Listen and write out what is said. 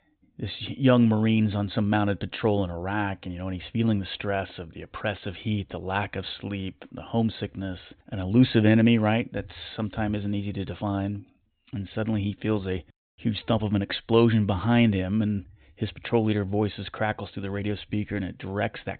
this young marine's on some mounted patrol in iraq and you know, and he's feeling the stress of the oppressive heat the lack of sleep the homesickness an elusive enemy right that sometimes isn't easy to define and suddenly he feels a huge thump of an explosion behind him and his patrol leader voices crackles through the radio speaker and it directs that